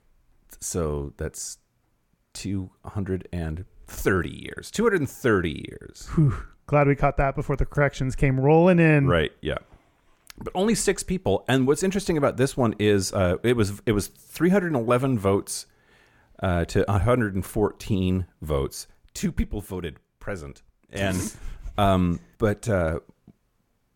so that's 230 years. 230 years. Whew, glad we caught that before the corrections came rolling in. Right. Yeah. But only six people. And what's interesting about this one is uh, it was it was 311 votes uh, to 114 votes. Two people voted present, and um, but. Uh,